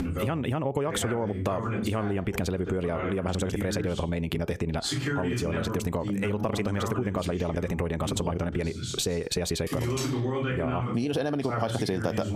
ihan, ihan ok jakso joo, mutta Ihan liian pitkään se levy pyörii ja liian vähän semmoisia oikeasti ideoita tuohon meininkiin, mitä tehtiin niillä hallitsijoilla ja sitten just niin kuin ei ollut tarpeeksi intohimoja sitten kuitenkaan sillä idealla, mitä tehtiin droidien kanssa, että se on vaan niin tämmöinen pieni csi seikkailu niin ja... Niin no se enemmän niinku haiskahti siltä, että